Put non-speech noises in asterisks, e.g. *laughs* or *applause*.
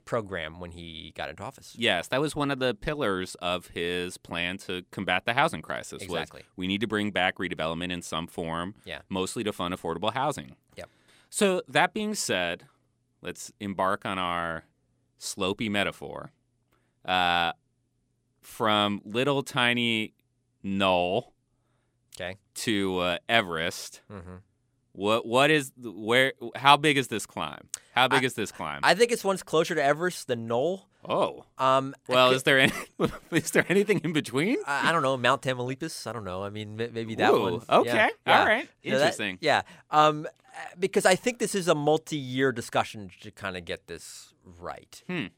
program when he got into office. Yes, that was one of the pillars of his plan to combat the housing crisis. Exactly. We need to bring back redevelopment in some form, yeah. mostly to fund affordable housing. Yep. So that being said, let's embark on our slopey metaphor. Uh, from little tiny Knoll, okay, to uh, Everest. Mm-hmm. What what is where how big is this climb? How big I, is this climb? I think it's ones closer to Everest than Knoll. Oh, um, well, is there, any, *laughs* is there anything in between? I, I don't know. Mount Tamaulipas. I don't know. I mean, m- maybe that Ooh, one. OK. Yeah. Yeah. All right. Interesting. You know yeah. Um, because I think this is a multi-year discussion to kind of get this right. Hmm.